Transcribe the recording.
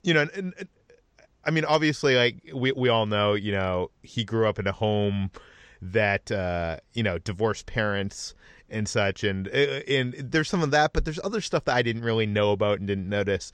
you know, and. and I mean, obviously, like we we all know, you know, he grew up in a home that, uh, you know, divorced parents and such, and and there's some of that, but there's other stuff that I didn't really know about and didn't notice,